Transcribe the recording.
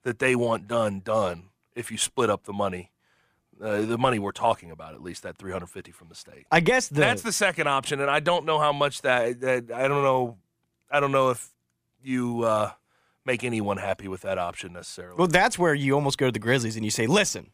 that they want done done if you split up the money. Uh, the money we're talking about, at least that 350 from the state. I guess the, that's the second option, and I don't know how much that. that I don't know. I don't know if you uh, make anyone happy with that option necessarily. Well, that's where you almost go to the Grizzlies and you say, "Listen,